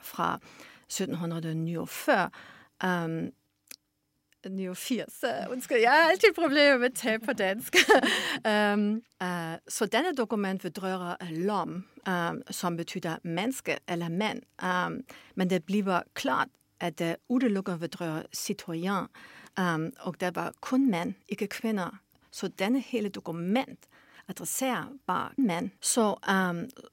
fra 1749. 980. Jeg har altid problemer med tab på dansk. Um, uh, så denne dokument vedrører lom, um, som betyder menneske eller mænd. Um, men det bliver klart, at det udelukker vedrører citoyen, um, og der var kun mænd, ikke kvinder. Så denne hele dokument adresserer bare mænd.